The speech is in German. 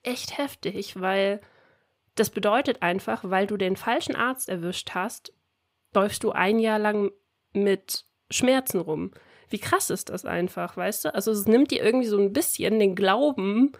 echt heftig, weil das bedeutet einfach, weil du den falschen Arzt erwischt hast, läufst du ein Jahr lang mit Schmerzen rum. Wie krass ist das einfach, weißt du? Also es nimmt dir irgendwie so ein bisschen den Glauben